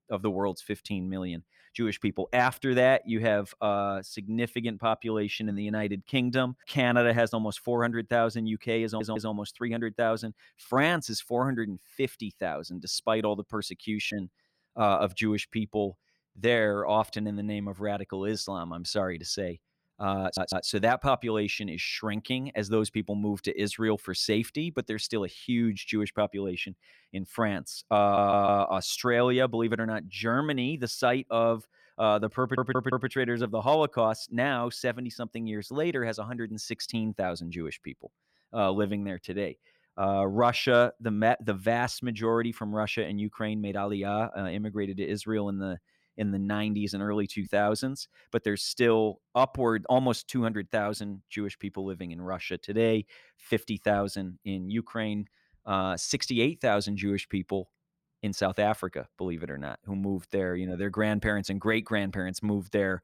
of the world's 15 million Jewish people after that you have a significant population in the United Kingdom Canada has almost 400,000 UK is almost 300,000 France is 450,000 despite all the persecution uh, of Jewish people there often in the name of radical islam i'm sorry to say uh, so that population is shrinking as those people move to israel for safety but there's still a huge jewish population in france uh, australia believe it or not germany the site of uh, the perpetrators of the holocaust now 70 something years later has 116,000 jewish people uh, living there today uh russia the ma- the vast majority from russia and ukraine made aliyah uh, immigrated to israel in the in the 90s and early 2000s, but there's still upward almost 200,000 Jewish people living in Russia today. 50,000 in Ukraine. Uh, 68,000 Jewish people in South Africa, believe it or not, who moved there. You know, their grandparents and great grandparents moved there